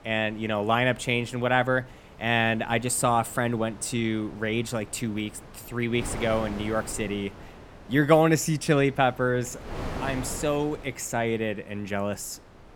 and, you know, lineup change and whatever. And I just saw a friend went to Rage like two weeks, three weeks ago in New York City. You're going to see Chili Peppers. I'm so excited and jealous